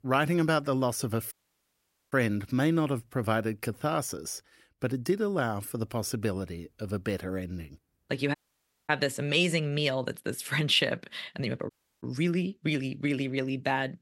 writing about the loss of a friend may not have provided catharsis, but it did allow for the possibility of a better ending. Like you have this amazing meal, that's this friendship, and then you have a really, really, really, really bad